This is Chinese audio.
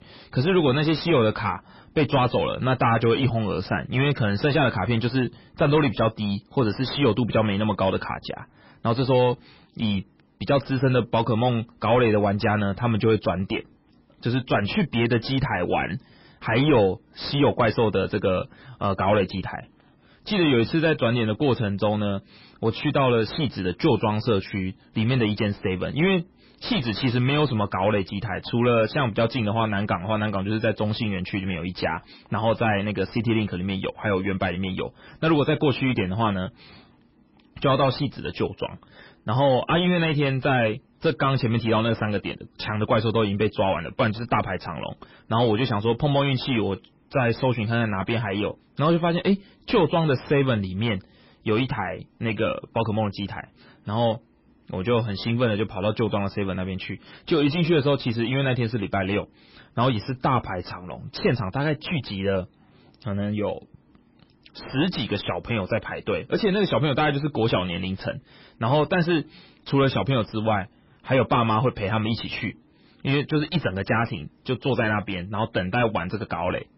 。可是如果那些稀有的卡被抓走了，那大家就会一哄而散，因为可能剩下的卡片就是战斗力比较低，或者是稀有度比较没那么高的卡夹。然后這，这时候以比较资深的宝可梦高垒的玩家呢，他们就会转点，就是转去别的机台玩，还有稀有怪兽的这个呃高垒机台。记得有一次在转点的过程中呢。我去到了戏子的旧庄社区里面的一间 Seven，因为戏子其实没有什么高累机台，除了像比较近的话，南港的话，南港就是在中心园区里面有一家，然后在那个 City Link 里面有，还有原版里面有。那如果再过去一点的话呢，就要到戏子的旧庄。然后啊，因为那一天在这刚前面提到那三个点强的怪兽都已经被抓完了，不然就是大排长龙。然后我就想说碰碰运气，我再搜寻看看哪边还有，然后就发现哎，旧、欸、庄的 Seven 里面。有一台那个宝可梦的机台，然后我就很兴奋的就跑到旧庄的 seven 那边去。就一进去的时候，其实因为那天是礼拜六，然后也是大排长龙，现场大概聚集了可能有十几个小朋友在排队，而且那个小朋友大概就是国小年龄层。然后，但是除了小朋友之外，还有爸妈会陪他们一起去，因为就是一整个家庭就坐在那边，然后等待玩这个搞垒